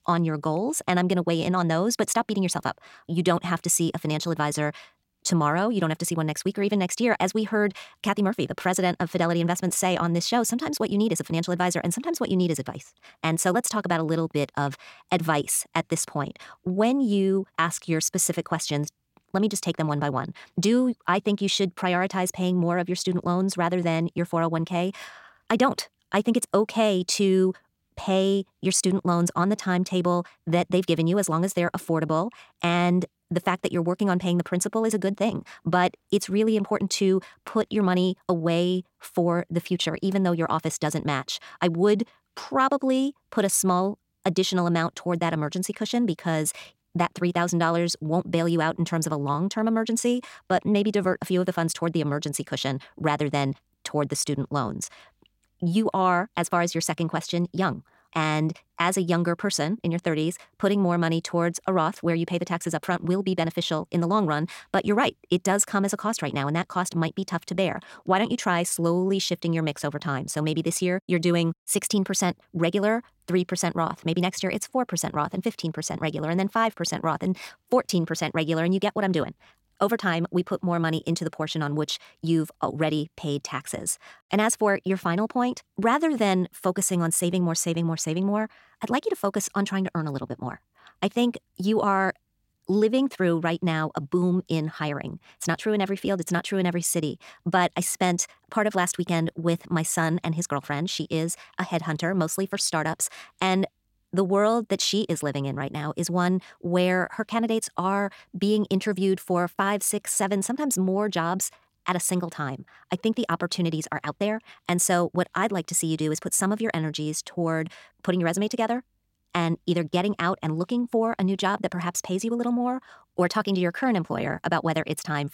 On your goals, and I'm gonna weigh in on those, but stop beating yourself up. You don't have to see a financial advisor tomorrow, you don't have to see one next week or even next year. As we heard Kathy Murphy, the president of Fidelity Investments, say on this show, sometimes what you need is a financial advisor, and sometimes what you need is advice. And so let's talk about a little bit of advice at this point. When you ask your specific questions, let me just take them one by one. Do I think you should prioritize paying more of your student loans rather than your 401k? I don't. I think it's okay to pay your student loans on the timetable that they've given you as long as they're affordable. And the fact that you're working on paying the principal is a good thing, but it's really important to put your money away for the future, even though your office doesn't match. I would probably put a small additional amount toward that emergency cushion because that $3,000 won't bail you out in terms of a long term emergency. But maybe divert a few of the funds toward the emergency cushion rather than toward the student loans. You are, as far as your second question, young. And as a younger person in your 30s, putting more money towards a Roth where you pay the taxes up front will be beneficial in the long run. But you're right. It does come as a cost right now, and that cost might be tough to bear. Why don't you try slowly shifting your mix over time? So maybe this year you're doing 16% regular, 3% Roth. Maybe next year it's 4% Roth and 15% regular, and then 5% Roth and 14% regular, and you get what I'm doing. Over time, we put more money into the portion on which. You've already paid taxes. And as for your final point, rather than focusing on saving more, saving more, saving more, I'd like you to focus on trying to earn a little bit more. I think you are living through right now a boom in hiring. It's not true in every field, it's not true in every city, but I spent Part of last weekend with my son and his girlfriend. She is a headhunter, mostly for startups. And the world that she is living in right now is one where her candidates are being interviewed for five, six, seven, sometimes more jobs at a single time. I think the opportunities are out there. And so, what I'd like to see you do is put some of your energies toward putting your resume together and either getting out and looking for a new job that perhaps pays you a little more or talking to your current employer about whether it's time